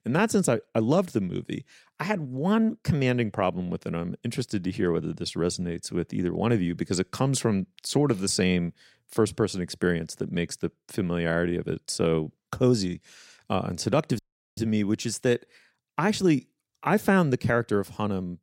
In that sense, I, I loved the movie. I had one commanding problem with it. I'm interested to hear whether this resonates with either one of you because it comes from sort of the same first person experience that makes the familiarity of it so cozy uh, and seductive to me, which is that actually, I found the character of Hanum,